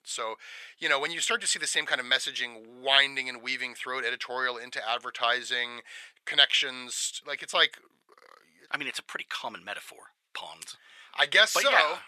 so you know when you start to see the same kind of messaging winding and weaving throat editorial into advertising connections like it's like uh, I mean it's a pretty common metaphor pawns I, so. yeah. I guess so